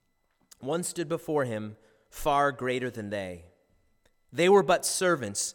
one stood before him far greater than they. They were but servants.